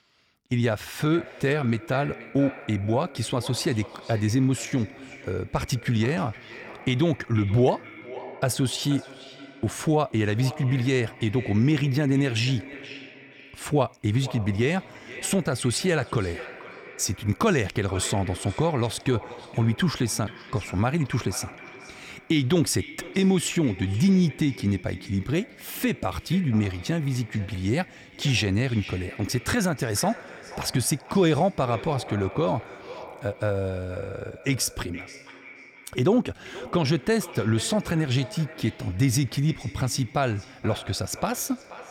Il y a feu, terre, métal, eau et bois qui sont associés à des, à des émotions euh, particulières et donc le bois, associé au foie et à la vésicule biliaire et donc au méridien d'énergie, foi et visicule biliaire sont associés à la colère c'est une colère qu'elle ressent dans son corps lorsque on lui touche les seins quand son mari lui touche les seins et donc cette émotion de dignité qui n'est pas équilibrée fait partie du méridien visicule biliaire qui génère une colère donc c'est très intéressant parce que c'est cohérent par rapport à ce que le corps euh, euh, exprime et donc quand je teste le centre énergétique qui est en déséquilibre principal lorsque ça se passe